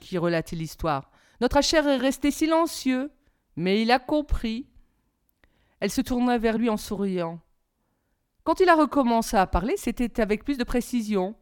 relatait l'histoire, notre Achère est resté silencieux mais il a compris. Elle se tourna vers lui en souriant. Quand il a recommencé à parler, c'était avec plus de précision,